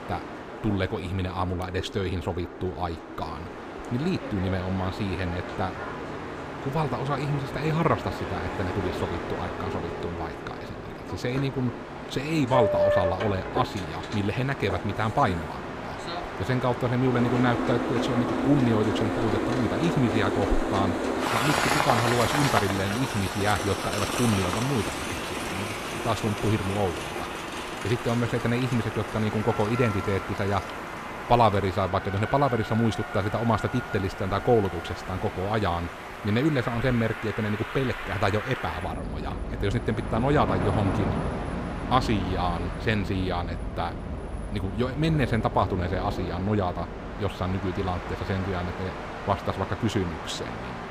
tuleeko ihminen aamulla edes töihin sovittuun aikaan, niin liittyy nimenomaan siihen, että kun osa ihmisistä ei harrasta sitä, että ne tulisi sovittu aikaan sovittuun paikkaan esimerkiksi. Se ei niin kuin se ei valtaosalla ole asia, mille he näkevät mitään painoarvoa. Ja sen kautta se minulle niin näyttäytyy, että se on niin kunnioituksen puutetta muita ihmisiä kohtaan. Ja miksi kukaan haluaisi ympärilleen ihmisiä, jotka eivät kunnioita muita ihmisiä. Se niin kuin taas tuntuu hirmu ouvolta. Ja sitten on myös se, että ne ihmiset, jotka niin kuin koko identiteettinsä ja palaverissa, vaikka jos ne palaverissa muistuttaa sitä omasta tittelistään tai koulutuksestaan koko ajan, niin ne yleensä on sen merkki, että ne niin pelkää tai jo epävarmoja. Että jos niiden pitää nojata johonkin asiaan sen sijaan, että niin kuin jo menneeseen tapahtuneeseen asiaan nojata jossain nykytilanteessa sen sijaan, että ne vastaisi vaikka kysymykseen, niin